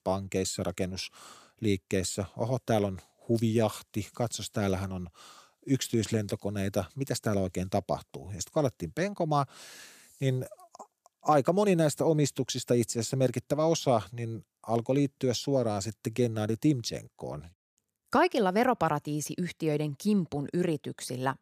pankeissa, rakennusliikkeissä. Oho, täällä on huvijahti, katsos, täällähän on yksityislentokoneita, mitä täällä oikein tapahtuu. Ja sitten kun alettiin niin aika moni näistä omistuksista itse asiassa merkittävä osa, niin alkoi liittyä suoraan sitten Gennadi Timchenkoon, Kaikilla veroparatiisiyhtiöiden kimpun yrityksillä